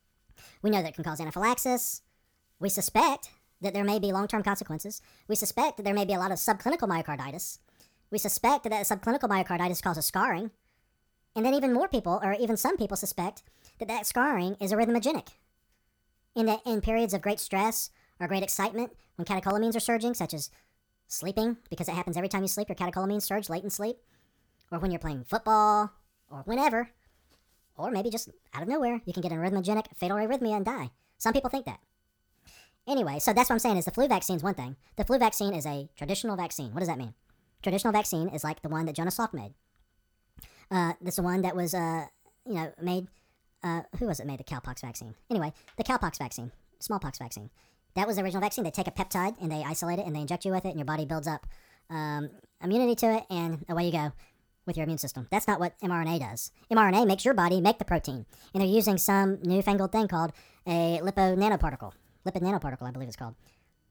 We know that it can cause anaphylaxis. We suspect that there may be long term consequences. We suspect that there may be a lot of subclinical myocarditis. We suspect that a subclinical myocarditis causes scarring. And then, even more people or even some people suspect that that scarring is arrhythmogenic. In, the, in periods of great stress or great excitement, when catecholamines are surging, such as sleeping, because it happens every time you sleep, your catecholamines surge late in sleep. Or when you're playing football or whenever. Or maybe just out of nowhere, you can get an arrhythmogenic fatal arrhythmia and die. Some people think that. Anyway, so that's what I'm saying is the flu vaccine's one thing. The flu vaccine is a traditional vaccine. What does that mean? Traditional vaccine is like the one that Jonas Salk made. That's uh, the one that was, uh, you know, made. Uh, who was it made? The cowpox vaccine. Anyway, the cowpox vaccine, smallpox vaccine, that was the original vaccine. They take a peptide and they isolate it and they inject you with it, and your body builds up um, immunity to it, and away you go. With your immune system. That's not what mRNA does. mRNA makes your body make the protein. And they're using some newfangled thing called a lipo nanoparticle. Lipid nanoparticle, I believe it's called.